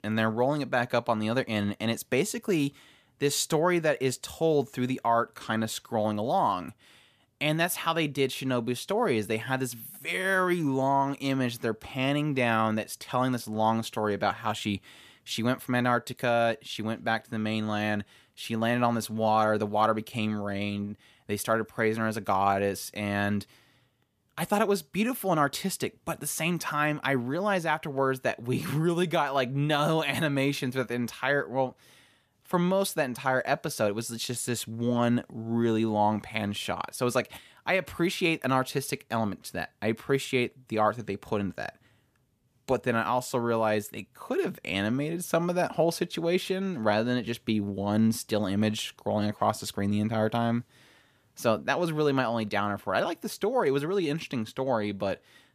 and they're rolling it back up on the other end, and it's basically. This story that is told through the art, kind of scrolling along, and that's how they did Shinobu's story. Is they had this very long image that they're panning down that's telling this long story about how she she went from Antarctica, she went back to the mainland, she landed on this water. The water became rain. They started praising her as a goddess, and I thought it was beautiful and artistic. But at the same time, I realized afterwards that we really got like no animations with the entire well. For most of that entire episode, it was just this one really long pan shot. So it was like, I appreciate an artistic element to that. I appreciate the art that they put into that. But then I also realized they could have animated some of that whole situation rather than it just be one still image scrolling across the screen the entire time. So that was really my only downer for it. I like the story. It was a really interesting story, but